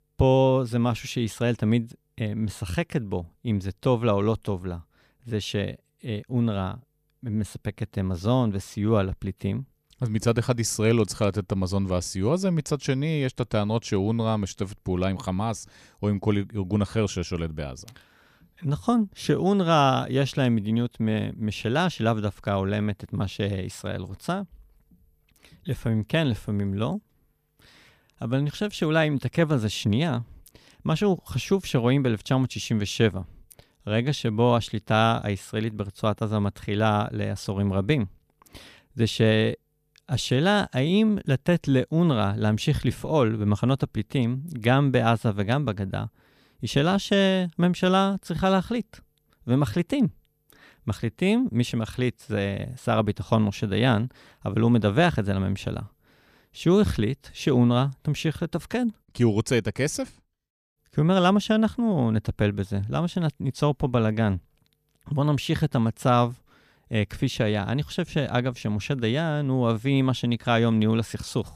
זה משהו שישראל תמיד משחקת בו, אם זה טוב לה או לא טוב לה, זה שאונר"א מספקת מזון וסיוע לפליטים. אז מצד אחד ישראל לא צריכה לתת את המזון והסיוע הזה, מצד שני יש את הטענות שאונר"א משתפת פעולה עם חמאס או עם כל ארגון אחר ששולט בעזה. נכון, שאונר"א יש להם מדיניות משלה, שלאו דווקא הולמת את מה שישראל רוצה, לפעמים כן, לפעמים לא. אבל אני חושב שאולי אם נתעכב על זה שנייה, משהו חשוב שרואים ב-1967, רגע שבו השליטה הישראלית ברצועת עזה מתחילה לעשורים רבים, זה ש... השאלה האם לתת לאונר"א להמשיך לפעול במחנות הפליטים, גם בעזה וגם בגדה, היא שאלה שממשלה צריכה להחליט, ומחליטים. מחליטים, מי שמחליט זה שר הביטחון משה דיין, אבל הוא מדווח את זה לממשלה, שהוא החליט שאונר"א תמשיך לתפקד. כי הוא רוצה את הכסף? כי הוא אומר, למה שאנחנו נטפל בזה? למה שניצור פה בלאגן? בואו נמשיך את המצב. כפי שהיה. אני חושב שאגב, שמשה דיין הוא אבי מה שנקרא היום ניהול הסכסוך.